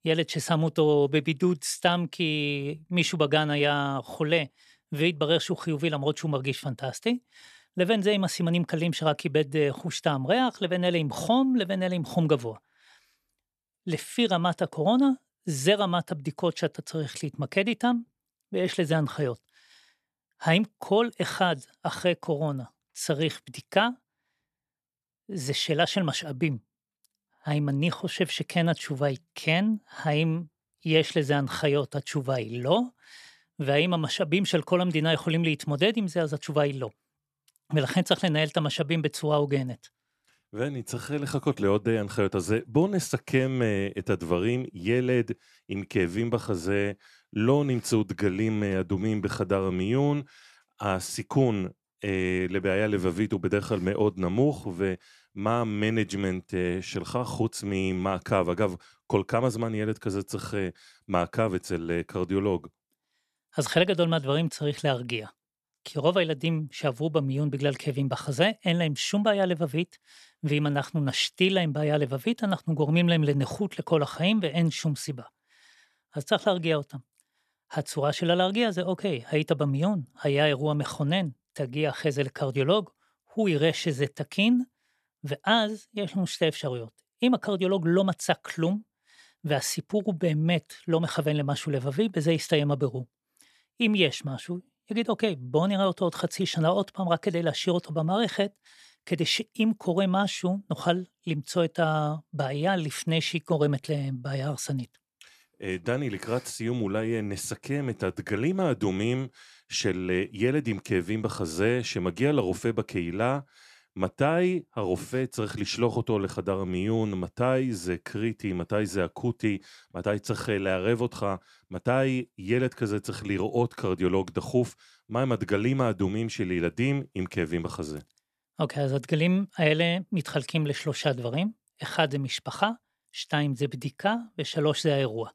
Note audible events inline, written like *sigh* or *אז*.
ילד ששמו אותו בבידוד סתם כי מישהו בגן היה חולה והתברר שהוא חיובי למרות שהוא מרגיש פנטסטי לבין זה עם הסימנים קלים שרק איבד חוש טעם ריח לבין אלה עם חום לבין אלה עם חום גבוה. לפי רמת הקורונה זה רמת הבדיקות שאתה צריך להתמקד איתם ויש לזה הנחיות. האם כל אחד אחרי קורונה צריך בדיקה? זה שאלה של משאבים. האם אני חושב שכן, התשובה היא כן? האם יש לזה הנחיות, התשובה היא לא? והאם המשאבים של כל המדינה יכולים להתמודד עם זה, אז התשובה היא לא. ולכן צריך לנהל את המשאבים בצורה הוגנת. *אז* ואני צריך לחכות לעוד הנחיות. אז בואו נסכם uh, את הדברים. ילד עם כאבים בחזה לא נמצאו דגלים uh, אדומים בחדר המיון. הסיכון uh, לבעיה לבבית הוא בדרך כלל מאוד נמוך, ו... מה המנג'מנט שלך חוץ ממעקב? אגב, כל כמה זמן ילד כזה צריך מעקב אצל קרדיולוג. אז חלק גדול מהדברים צריך להרגיע. כי רוב הילדים שעברו במיון בגלל כאבים בחזה, אין להם שום בעיה לבבית, ואם אנחנו נשתיל להם בעיה לבבית, אנחנו גורמים להם לנכות לכל החיים ואין שום סיבה. אז צריך להרגיע אותם. הצורה שלה להרגיע זה, אוקיי, היית במיון, היה אירוע מכונן, תגיע אחרי זה לקרדיולוג, הוא יראה שזה תקין. ואז יש לנו שתי אפשרויות. אם הקרדיולוג לא מצא כלום, והסיפור הוא באמת לא מכוון למשהו לבבי, בזה יסתיים הבירור. אם יש משהו, יגיד, אוקיי, בואו נראה אותו עוד חצי שנה עוד פעם, רק כדי להשאיר אותו במערכת, כדי שאם קורה משהו, נוכל למצוא את הבעיה לפני שהיא גורמת לבעיה הרסנית. דני, לקראת סיום אולי נסכם את הדגלים האדומים של ילד עם כאבים בחזה, שמגיע לרופא בקהילה. מתי הרופא צריך לשלוח אותו לחדר המיון? מתי זה קריטי? מתי זה אקוטי? מתי צריך לערב אותך? מתי ילד כזה צריך לראות קרדיולוג דחוף? מהם מה הדגלים האדומים של ילדים עם כאבים בחזה? אוקיי, okay, אז הדגלים האלה מתחלקים לשלושה דברים. אחד זה משפחה, שתיים זה בדיקה, ושלוש זה האירוע.